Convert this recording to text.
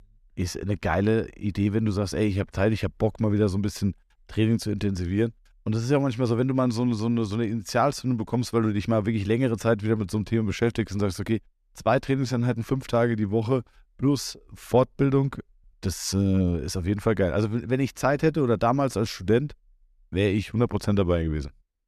ist eine geile Idee, wenn du sagst, ey, ich habe Zeit, ich habe Bock, mal wieder so ein bisschen Training zu intensivieren. Und das ist ja auch manchmal so, wenn du mal so eine, so, eine, so eine Initialzündung bekommst, weil du dich mal wirklich längere Zeit wieder mit so einem Thema beschäftigst und sagst, okay, zwei Trainingsanheiten, fünf Tage die Woche plus Fortbildung, das äh, ist auf jeden Fall geil. Also, wenn ich Zeit hätte oder damals als Student, wäre ich 100% dabei gewesen.